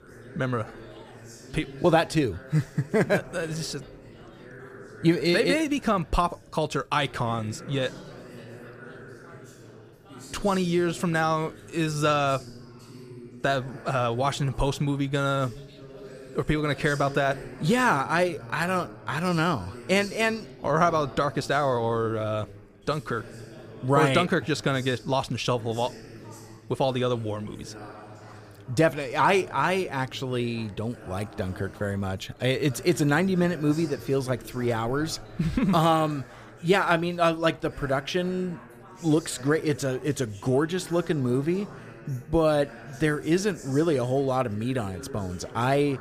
Memora, pe- well, that too. that, that just a, you, it, they it, may it, become pop culture icons. Yet, twenty years from now, is uh, that uh, Washington Post movie gonna? Are people gonna care about that? Yeah, I I don't I don't know, and and or how about Darkest Hour or uh, Dunkirk, right? Or is Dunkirk just gonna get lost in the shelf with all, with all the other war movies. Definitely, I I actually don't like Dunkirk very much. It's it's a ninety minute movie that feels like three hours. um, yeah, I mean, uh, like the production looks great. It's a it's a gorgeous looking movie, but there isn't really a whole lot of meat on its bones. I.